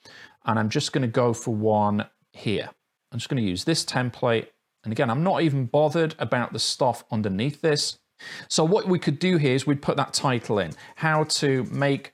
and I'm just going to go for one here. I'm just going to use this template. And again, I'm not even bothered about the stuff underneath this. So what we could do here is we'd put that title in: How to make